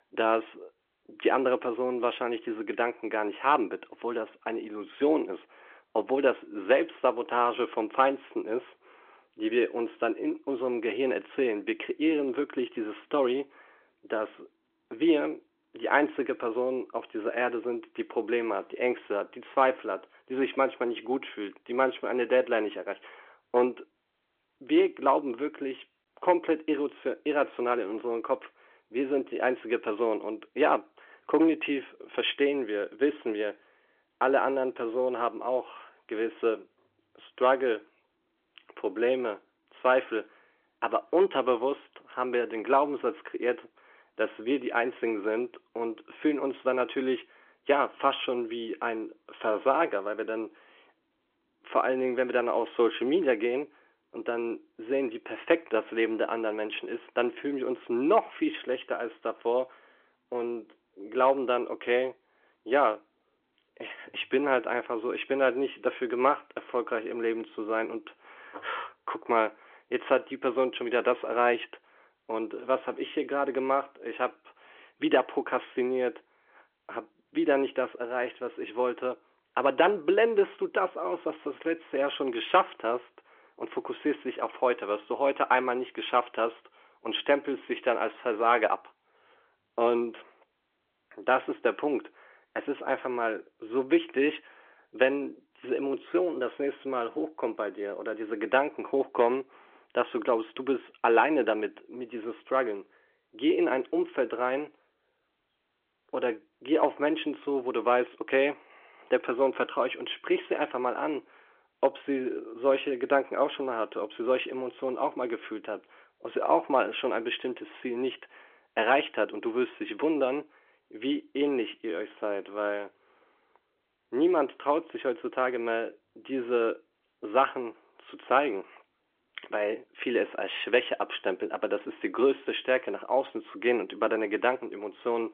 dass die andere Person wahrscheinlich diese Gedanken gar nicht haben wird, obwohl das eine Illusion ist, obwohl das Selbstsabotage vom Feinsten ist, die wir uns dann in unserem Gehirn erzählen. Wir kreieren wirklich diese Story, dass wir die einzige Person auf dieser Erde sind, die Probleme hat, die Ängste hat, die Zweifel hat, die sich manchmal nicht gut fühlt, die manchmal eine Deadline nicht erreicht. Und wir glauben wirklich komplett iru- irrational in unserem Kopf. Wir sind die einzige Person. Und ja, kognitiv verstehen wir, wissen wir. Alle anderen Personen haben auch gewisse Struggle, Probleme, Zweifel. Aber unterbewusst haben wir den Glaubenssatz kreiert, dass wir die einzigen sind und fühlen uns dann natürlich, ja, fast schon wie ein Versager, weil wir dann vor allen Dingen, wenn wir dann aus Social Media gehen und dann sehen, wie perfekt das Leben der anderen Menschen ist, dann fühlen wir uns noch viel schlechter als davor und glauben dann, okay, ja, ich, ich bin halt einfach so, ich bin halt nicht dafür gemacht, erfolgreich im Leben zu sein. Und pff, guck mal, jetzt hat die Person schon wieder das erreicht. Und was habe ich hier gerade gemacht? Ich habe wieder prokrastiniert, habe wieder nicht das erreicht, was ich wollte. Aber dann blendest du das aus, was du das letzte Jahr schon geschafft hast und fokussierst dich auf heute, was du heute einmal nicht geschafft hast und stempelst dich dann als Versage ab. Und das ist der Punkt. Es ist einfach mal so wichtig, wenn diese Emotionen das nächste Mal hochkommen bei dir oder diese Gedanken hochkommen, dass du glaubst, du bist alleine damit, mit diesem Struggle. Geh in ein Umfeld rein oder geh auf Menschen zu, wo du weißt, okay der Person vertraue ich und sprich sie einfach mal an, ob sie solche Gedanken auch schon mal hatte, ob sie solche Emotionen auch mal gefühlt hat, ob sie auch mal schon ein bestimmtes Ziel nicht erreicht hat und du wirst dich wundern, wie ähnlich ihr euch seid, weil niemand traut sich heutzutage mal diese Sachen zu zeigen, weil viele es als Schwäche abstempeln, aber das ist die größte Stärke, nach außen zu gehen und über deine Gedanken und Emotionen